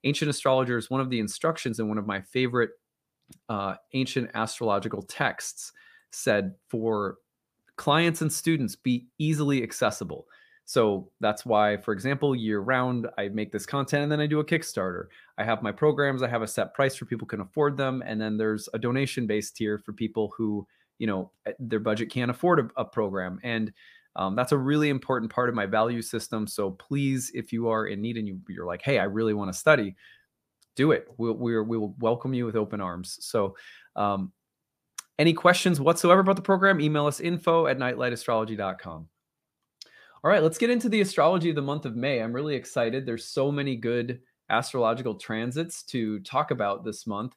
Ancient Astrologers, one of the instructions and in one of my favorite. Uh, ancient astrological texts said for clients and students be easily accessible so that's why for example year round i make this content and then i do a kickstarter i have my programs i have a set price for people can afford them and then there's a donation based tier for people who you know their budget can't afford a, a program and um, that's a really important part of my value system so please if you are in need and you, you're like hey i really want to study do it we'll welcome you with open arms so um, any questions whatsoever about the program email us info at nightlightastrology.com all right let's get into the astrology of the month of may i'm really excited there's so many good astrological transits to talk about this month